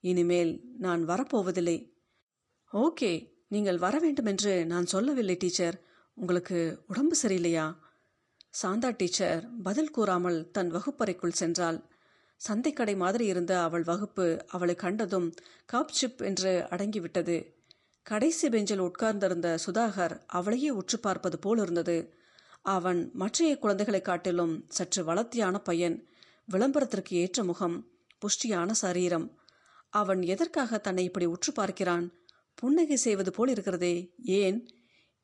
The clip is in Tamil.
இனிமேல் நான் வரப்போவதில்லை ஓகே நீங்கள் வர வேண்டுமென்று நான் சொல்லவில்லை டீச்சர் உங்களுக்கு உடம்பு சரியில்லையா சாந்தா டீச்சர் பதில் கூறாமல் தன் வகுப்பறைக்குள் சென்றாள் சந்தைக்கடை மாதிரி இருந்த அவள் வகுப்பு அவளை கண்டதும் காப் சிப் என்று அடங்கிவிட்டது கடைசி பெஞ்சில் உட்கார்ந்திருந்த சுதாகர் அவளையே உற்று பார்ப்பது போல் இருந்தது அவன் மற்றைய குழந்தைகளை காட்டிலும் சற்று வளர்த்தியான பையன் விளம்பரத்திற்கு ஏற்ற முகம் புஷ்டியான சரீரம் அவன் எதற்காக தன்னை இப்படி உற்று பார்க்கிறான் புன்னகை செய்வது போல் இருக்கிறதே ஏன்